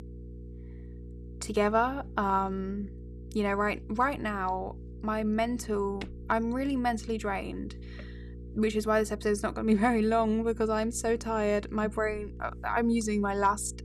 together um you know right right now my mental i'm really mentally drained which is why this episode is not going to be very long because i'm so tired my brain i'm using my last